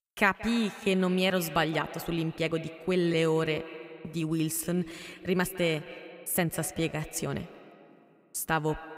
capii che non mi ero sbagliato sull'impiego di quelle ore di Wilson rimaste senza spiegazione. Stavo